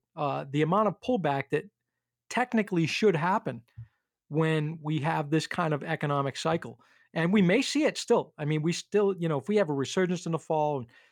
uh, the amount of pullback that technically should happen when we have this kind of economic cycle and we may see it still i mean we still you know if we have a resurgence in the fall and